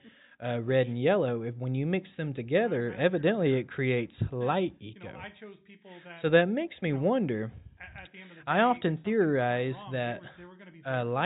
uh, red, and yellow. If when you mix them together, evidently it creates light eco. So that makes me wonder. I often theorize that. A uh,